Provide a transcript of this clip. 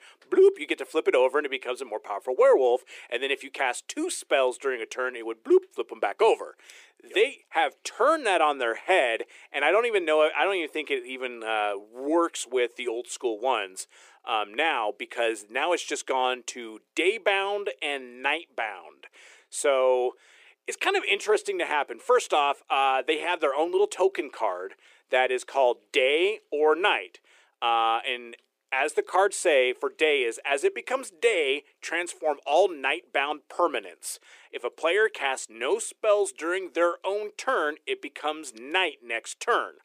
Bloop, you get to flip it over and it becomes a more powerful werewolf. And then if you cast two spells during a turn, it would bloop, flip them back over. Yep. They have turned that on their head, and I don't even know. I don't even think it even uh, works with the old school ones um, now because now it's just gone to day bound and night bound. So it's kind of interesting to happen. First off, uh, they have their own little token card that is called day or night. Uh, and as the cards say for day, is as it becomes day, transform all night bound permanents. If a player casts no spells during their own turn, it becomes night next turn.